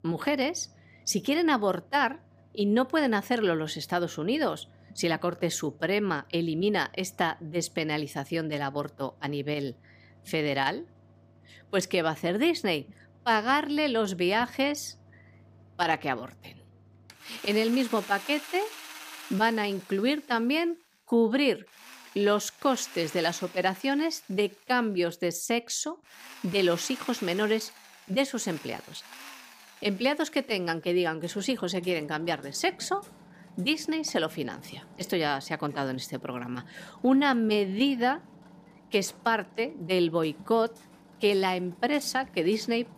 mujeres, si quieren abortar y no pueden hacerlo los Estados Unidos, si la Corte Suprema elimina esta despenalización del aborto a nivel federal, ¿Pues qué va a hacer Disney? Pagarle los viajes para que aborten. En el mismo paquete van a incluir también cubrir los costes de las operaciones de cambios de sexo de los hijos menores de sus empleados. Empleados que tengan que digan que sus hijos se quieren cambiar de sexo, Disney se lo financia. Esto ya se ha contado en este programa. Una medida que es parte del boicot que la empresa que Disney